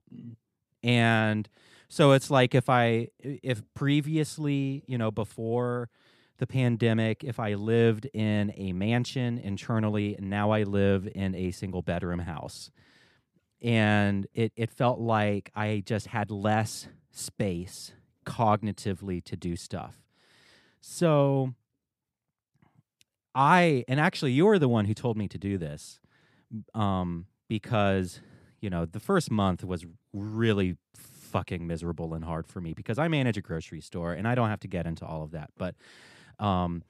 And so it's like if I, if previously, you know, before the pandemic, if I lived in a mansion internally, and now I live in a single bedroom house. And it it felt like I just had less space cognitively to do stuff so I and actually, you're the one who told me to do this um, because you know the first month was really fucking miserable and hard for me because I manage a grocery store, and I don't have to get into all of that, but um,